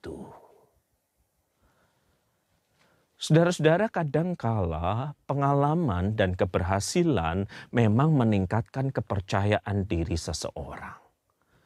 saudara-saudara, kadangkala pengalaman dan keberhasilan memang meningkatkan kepercayaan diri seseorang,